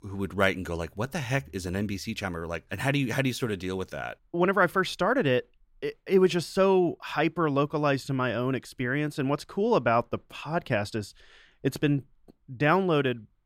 who would write and go like what the heck is an NBC channel? like and how do you how do you sort of deal with that whenever i first started it it, it was just so hyper localized to my own experience and what's cool about the podcast is it's been downloaded